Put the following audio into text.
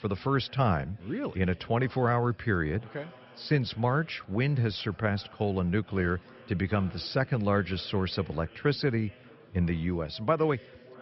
the first time. Really? In a 24 hour period. Okay. Since March, wind has surpassed coal and nuclear to become the second largest source of electricity in the U.S. And by the way,